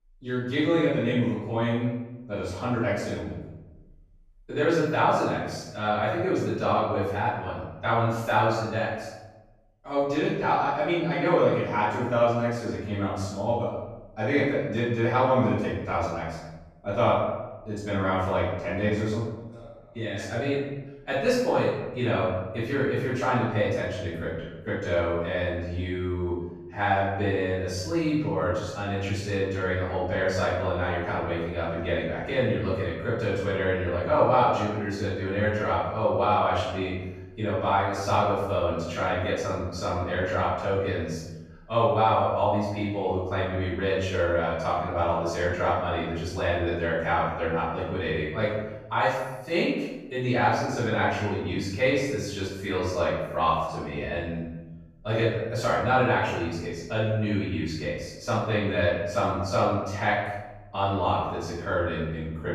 You're giggling at the name of a coin that is hundred x in a week. Theres a thousand x. Uh, I think it was the dog with hat one. That one thousand x. Oh, did it? Th- I mean, I know like it had to have thousand x because it came out small, but. I think it did, did. How long did it take? Thousand X. I thought it's been around for like 10 days or something like that. I yeah. I mean, that. at this point, you know, if you're, if you're trying to pay attention to crypto crypto and you have been asleep or just uninterested during the whole bear cycle, and now you're kind of waking up and getting back in and you're looking at crypto Twitter and you're like, Oh wow. Jupiter's going to do an airdrop. Oh wow. I should be, you know, buying a saga phone to try and get some, some airdrop tokens, Oh, wow. All these people who claim to be rich are uh, talking about all this airdrop money that just landed in their account that they're not liquidating. Like, I think in the absence of an actual use case, this just feels like froth to me. And like, a, a, sorry, not an actual use case, a new use case, something that some some tech unlock that's occurred in, in